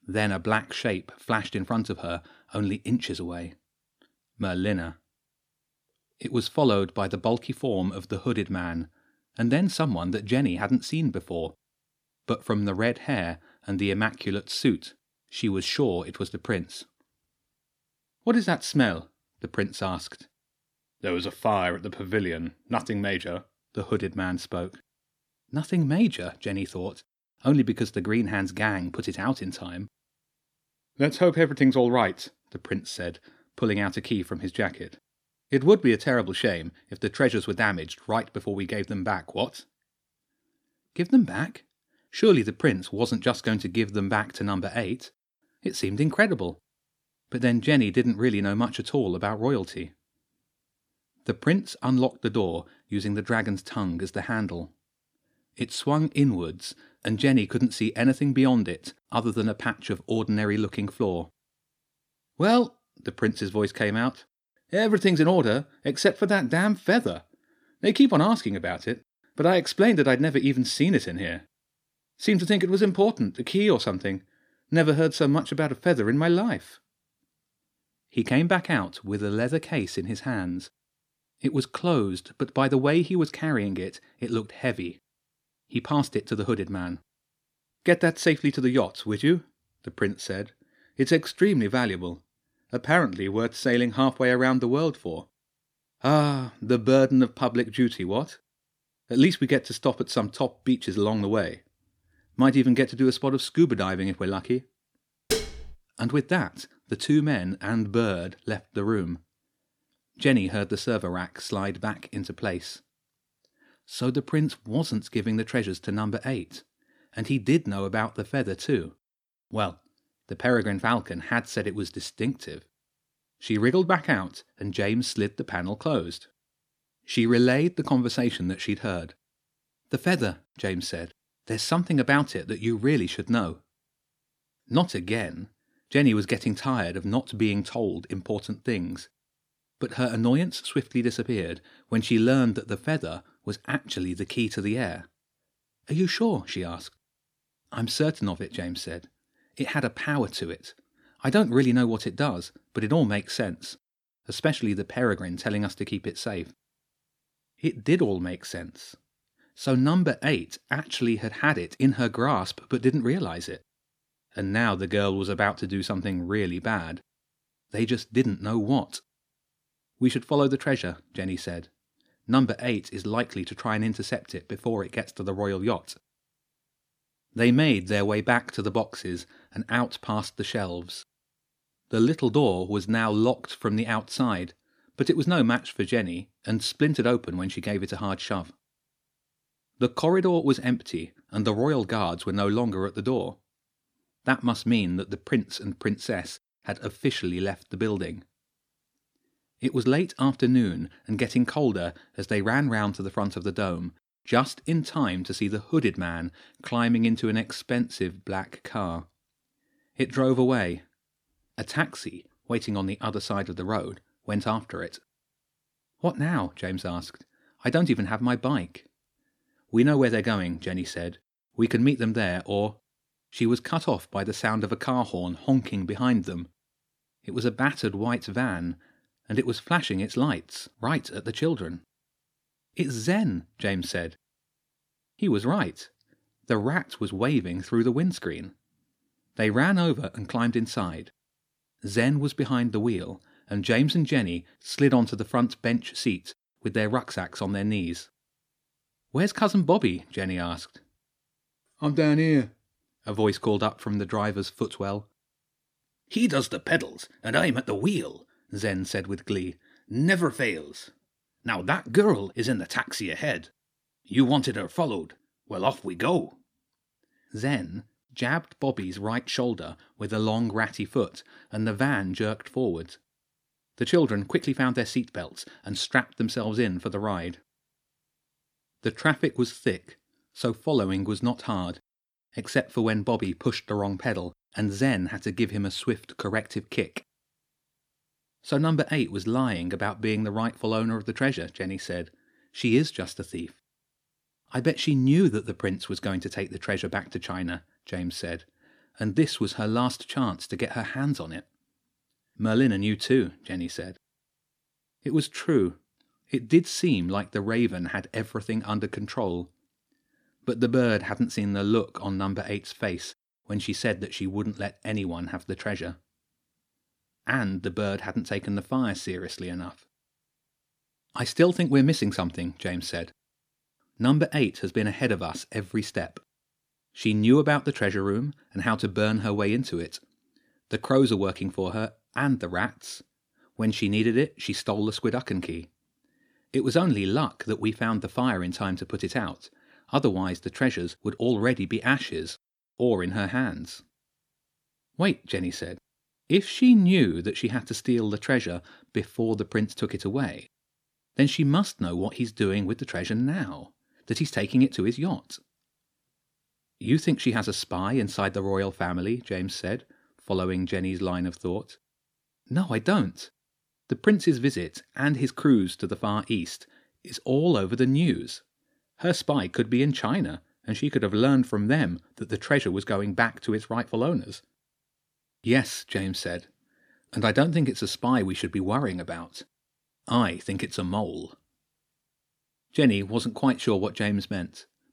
then a black shape flashed in front of her only inches away merlina it was followed by the bulky form of the hooded man and then someone that jenny hadn't seen before but from the red hair and the immaculate suit she was sure it was the prince what is that smell the prince asked there was a fire at the pavilion nothing major the hooded man spoke nothing major jenny thought only because the greenhands gang put it out in time let's hope everything's all right the prince said pulling out a key from his jacket it would be a terrible shame if the treasures were damaged right before we gave them back what give them back Surely the prince wasn't just going to give them back to number eight. It seemed incredible. But then Jenny didn't really know much at all about royalty. The prince unlocked the door using the dragon's tongue as the handle. It swung inwards and Jenny couldn't see anything beyond it other than a patch of ordinary looking floor. Well, the prince's voice came out, everything's in order except for that damn feather. They keep on asking about it, but I explained that I'd never even seen it in here. Seemed to think it was important, a key or something. Never heard so much about a feather in my life. He came back out with a leather case in his hands. It was closed, but by the way he was carrying it, it looked heavy. He passed it to the hooded man. Get that safely to the yacht, would you? the prince said. It's extremely valuable. Apparently worth sailing halfway around the world for. Ah, the burden of public duty, what? At least we get to stop at some top beaches along the way. Might even get to do a spot of scuba diving if we're lucky. And with that, the two men and Bird left the room. Jenny heard the server rack slide back into place. So the prince wasn't giving the treasures to Number Eight. And he did know about the feather, too. Well, the peregrine falcon had said it was distinctive. She wriggled back out and James slid the panel closed. She relayed the conversation that she'd heard. The feather, James said. There's something about it that you really should know. Not again. Jenny was getting tired of not being told important things. But her annoyance swiftly disappeared when she learned that the feather was actually the key to the air. Are you sure? she asked. I'm certain of it, James said. It had a power to it. I don't really know what it does, but it all makes sense, especially the peregrine telling us to keep it safe. It did all make sense. So number eight actually had had it in her grasp but didn't realize it. And now the girl was about to do something really bad. They just didn't know what. We should follow the treasure, Jenny said. Number eight is likely to try and intercept it before it gets to the royal yacht. They made their way back to the boxes and out past the shelves. The little door was now locked from the outside, but it was no match for Jenny and splintered open when she gave it a hard shove. The corridor was empty and the royal guards were no longer at the door. That must mean that the prince and princess had officially left the building. It was late afternoon and getting colder as they ran round to the front of the dome, just in time to see the hooded man climbing into an expensive black car. It drove away. A taxi, waiting on the other side of the road, went after it. What now? James asked. I don't even have my bike. We know where they're going, Jenny said. We can meet them there, or. She was cut off by the sound of a car horn honking behind them. It was a battered white van, and it was flashing its lights right at the children. It's Zen, James said. He was right. The rat was waving through the windscreen. They ran over and climbed inside. Zen was behind the wheel, and James and Jenny slid onto the front bench seat with their rucksacks on their knees. Where's Cousin Bobby? Jenny asked. I'm down here, a voice called up from the driver's footwell. He does the pedals, and I'm at the wheel, Zen said with glee. Never fails. Now that girl is in the taxi ahead. You wanted her followed. Well off we go. Zen jabbed Bobby's right shoulder with a long ratty foot, and the van jerked forwards. The children quickly found their seat belts and strapped themselves in for the ride. The traffic was thick, so following was not hard, except for when Bobby pushed the wrong pedal and Zen had to give him a swift corrective kick. So number eight was lying about being the rightful owner of the treasure, Jenny said. She is just a thief. I bet she knew that the prince was going to take the treasure back to China, James said, and this was her last chance to get her hands on it. Merlina knew too, Jenny said. It was true it did seem like the raven had everything under control but the bird hadn't seen the look on number eight's face when she said that she wouldn't let anyone have the treasure and the bird hadn't taken the fire seriously enough. i still think we're missing something james said number eight has been ahead of us every step she knew about the treasure room and how to burn her way into it the crows are working for her and the rats when she needed it she stole the squiducken key. It was only luck that we found the fire in time to put it out, otherwise, the treasures would already be ashes or in her hands. Wait, Jenny said. If she knew that she had to steal the treasure before the prince took it away, then she must know what he's doing with the treasure now, that he's taking it to his yacht. You think she has a spy inside the royal family, James said, following Jenny's line of thought. No, I don't the prince's visit and his cruise to the far east is all over the news her spy could be in china and she could have learned from them that the treasure was going back to its rightful owners yes james said and i don't think it's a spy we should be worrying about i think it's a mole jenny wasn't quite sure what james meant